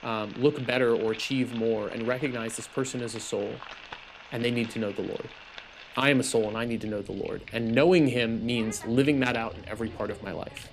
look better or achieve more, and recognize this person is a soul, and they need to know the Lord. I am a soul and I need to know the Lord. And knowing Him means living that out in every part of my life.